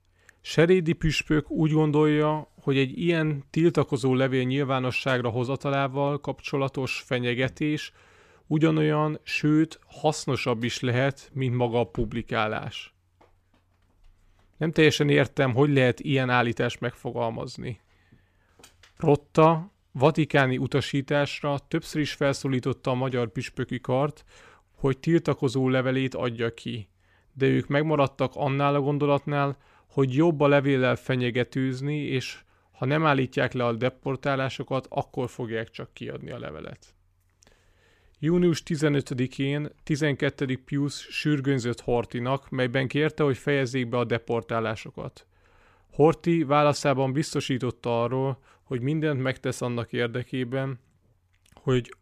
Serédi püspök úgy gondolja, hogy egy ilyen tiltakozó levél nyilvánosságra hozatalával kapcsolatos fenyegetés ugyanolyan, sőt, hasznosabb is lehet, mint maga a publikálás. Nem teljesen értem, hogy lehet ilyen állítást megfogalmazni. Rotta vatikáni utasításra többször is felszólította a magyar püspöki kart, hogy tiltakozó levelét adja ki, de ők megmaradtak annál a gondolatnál, hogy jobb a levéllel fenyegetőzni, és ha nem állítják le a deportálásokat, akkor fogják csak kiadni a levelet. Június 15-én 12. Pius sürgőnzött Hortinak, melyben kérte, hogy fejezzék be a deportálásokat. Horti válaszában biztosította arról, hogy mindent megtesz annak érdekében, hogy